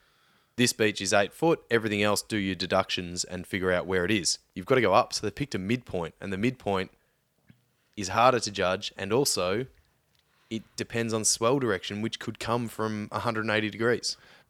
This beach is eight foot. Everything else, do your deductions and figure out where it is. You've got to go up. So they picked a midpoint and the midpoint is harder to judge and also. It depends on swell direction, which could come from 180 degrees.